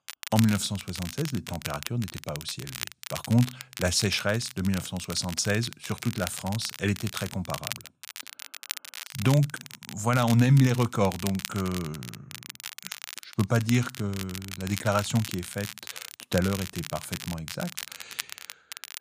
En 1976, les températures n'étaient pas aussi élevées. Par contre, la sécheresse de 1976, sur toute la France, elle était très comparable. Donc, voilà, on aime les records. Donc, euh, je ne peux pas dire que la déclaration qui est faite tout à l'heure était parfaitement exacte.